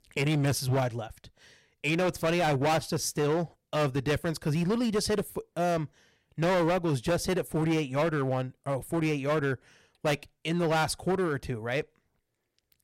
And he misses wide left. And You know what's funny? I watched a still of the difference because he literally just hit a um, Noah Ruggles just hit a forty-eight yarder one or oh, forty-eight yarder, like in the last quarter or two, right?